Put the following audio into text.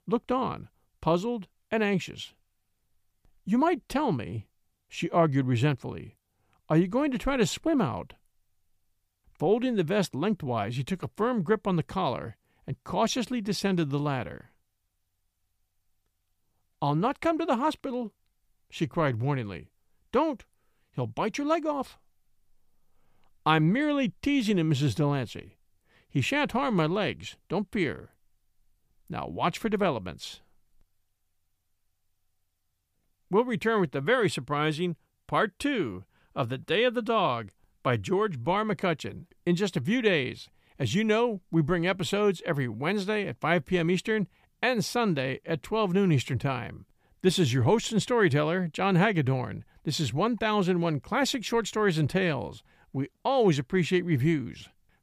looked on, puzzled and anxious. You might tell me, she argued resentfully. Are you going to try to swim out? Folding the vest lengthwise, he took a firm grip on the collar and cautiously descended the ladder. I'll not come to the hospital, she cried warningly. Don't! He'll bite your leg off. I'm merely teasing him, Mrs. Delancey. He shan't harm my legs, don't fear. Now watch for developments. We'll return with the very surprising Part 2 of The Day of the Dog by George Barr McCutcheon in just a few days. As you know, we bring episodes every Wednesday at 5 p.m. Eastern and Sunday at 12 noon Eastern Time. This is your host and storyteller, John Hagedorn. This is 1001 Classic Short Stories and Tales. We always appreciate reviews.